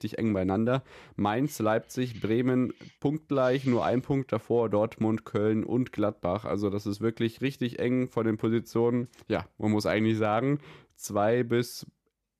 eng beieinander. Mainz, Leipzig, Bremen punktgleich, nur ein Punkt davor, Dortmund, Köln und Gladbach. Also, das ist wirklich richtig eng von den Positionen. Ja, man muss eigentlich sagen, zwei bis